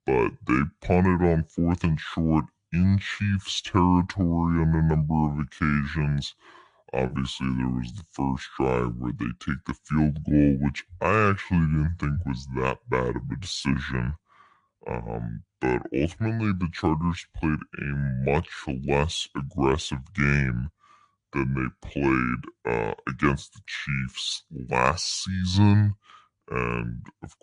but they punted on fourth and short in Chiefs territory on a number of occasions. Obviously, there was the first drive where they take the field goal, which I actually didn't think was that bad of a decision. Um, but ultimately the chargers played a much less aggressive game than they played uh, against the chiefs last season and of